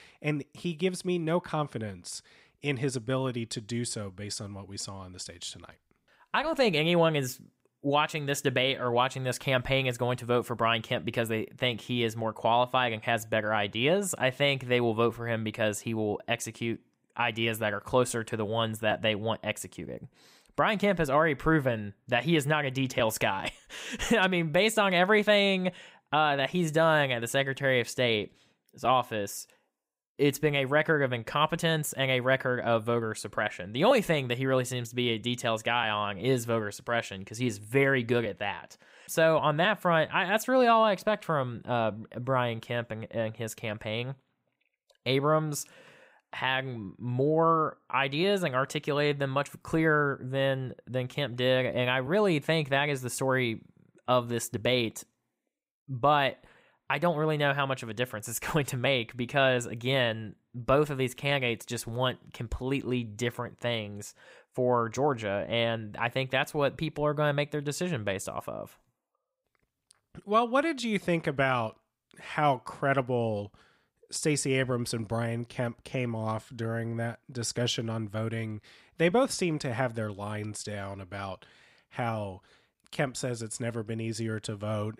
And he gives me no confidence in his ability to do so based on what we saw on the stage tonight. I don't think anyone is. Watching this debate or watching this campaign is going to vote for Brian Kemp because they think he is more qualified and has better ideas. I think they will vote for him because he will execute ideas that are closer to the ones that they want executing. Brian Kemp has already proven that he is not a details guy. I mean, based on everything uh, that he's done at the Secretary of State's office. It's been a record of incompetence and a record of voter suppression. The only thing that he really seems to be a details guy on is voter suppression because he's very good at that. So on that front, I, that's really all I expect from uh, Brian Kemp and, and his campaign. Abrams had more ideas and articulated them much clearer than than Kemp did, and I really think that is the story of this debate. But. I don't really know how much of a difference it's going to make because, again, both of these candidates just want completely different things for Georgia. And I think that's what people are going to make their decision based off of. Well, what did you think about how credible Stacey Abrams and Brian Kemp came off during that discussion on voting? They both seem to have their lines down about how Kemp says it's never been easier to vote